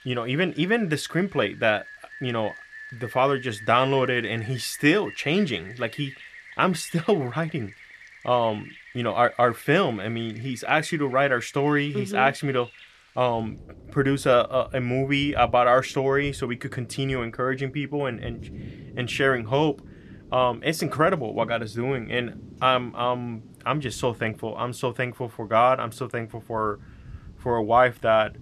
you know, even even the screenplay that, you know, the father just downloaded and he's still changing like he I'm still writing, um, you know, our, our film. I mean, he's asked you to write our story. Mm-hmm. He's asked me to um, produce a, a, a movie about our story so we could continue encouraging people and and, and sharing hope. Um, it's incredible what God is doing. And I'm, I'm I'm just so thankful. I'm so thankful for God. I'm so thankful for for a wife that